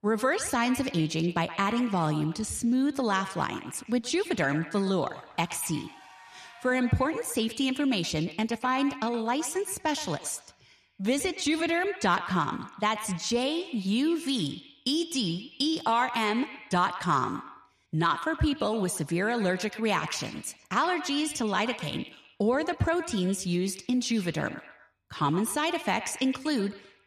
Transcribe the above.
reverse signs of aging by adding volume to smooth laugh lines with juvederm voluma xc for important safety information and to find a licensed specialist visit juvederm.com that's j u v e d e r m.com not for people with severe allergic reactions allergies to lidocaine or the proteins used in juvederm common side effects include